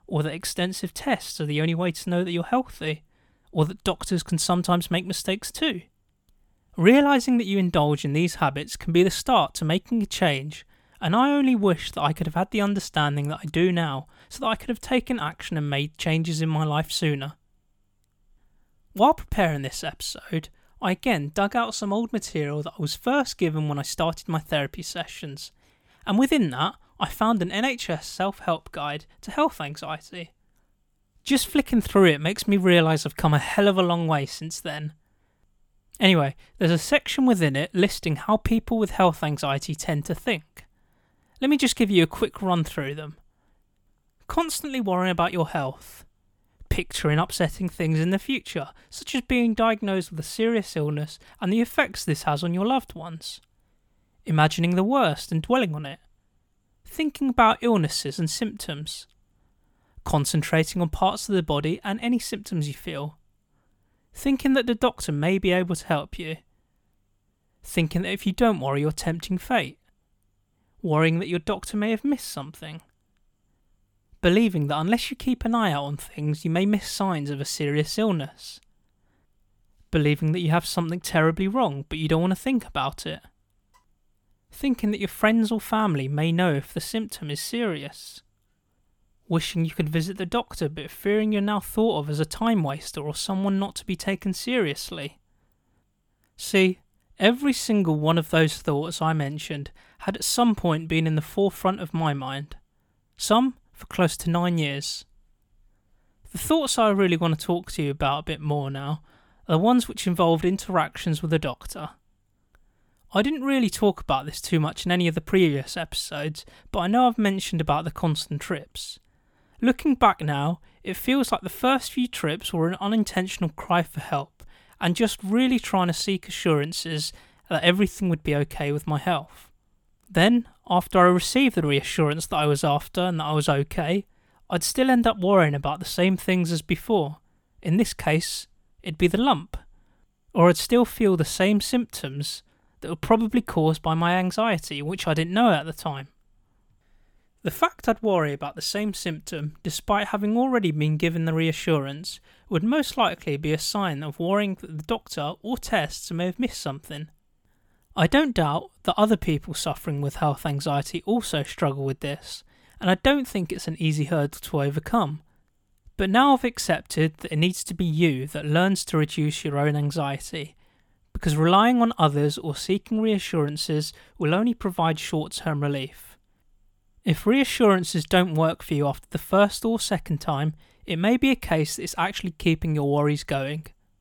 or that extensive tests are the only way to know that you're healthy, or that doctors can sometimes make mistakes too. Realising that you indulge in these habits can be the start to making a change, and I only wish that I could have had the understanding that I do now so that I could have taken action and made changes in my life sooner. While preparing this episode, I again dug out some old material that I was first given when I started my therapy sessions, and within that I found an NHS self help guide to health anxiety. Just flicking through it makes me realise I've come a hell of a long way since then. Anyway, there's a section within it listing how people with health anxiety tend to think. Let me just give you a quick run through them. Constantly worrying about your health. Picturing upsetting things in the future, such as being diagnosed with a serious illness and the effects this has on your loved ones. Imagining the worst and dwelling on it. Thinking about illnesses and symptoms. Concentrating on parts of the body and any symptoms you feel. Thinking that the doctor may be able to help you. Thinking that if you don't worry, you're tempting fate. Worrying that your doctor may have missed something. Believing that unless you keep an eye out on things you may miss signs of a serious illness. Believing that you have something terribly wrong but you don't want to think about it. Thinking that your friends or family may know if the symptom is serious. Wishing you could visit the doctor but fearing you're now thought of as a time waster or someone not to be taken seriously. See, every single one of those thoughts I mentioned had at some point been in the forefront of my mind. Some, for close to nine years the thoughts i really want to talk to you about a bit more now are the ones which involved interactions with a doctor i didn't really talk about this too much in any of the previous episodes but i know i've mentioned about the constant trips looking back now it feels like the first few trips were an unintentional cry for help and just really trying to seek assurances that everything would be okay with my health then, after I received the reassurance that I was after and that I was OK, I'd still end up worrying about the same things as before. In this case, it'd be the lump. Or I'd still feel the same symptoms that were probably caused by my anxiety, which I didn't know at the time. The fact I'd worry about the same symptom despite having already been given the reassurance would most likely be a sign of worrying that the doctor or tests may have missed something. I don't doubt that other people suffering with health anxiety also struggle with this, and I don't think it's an easy hurdle to overcome. But now I've accepted that it needs to be you that learns to reduce your own anxiety, because relying on others or seeking reassurances will only provide short term relief. If reassurances don't work for you after the first or second time, it may be a case that it's actually keeping your worries going.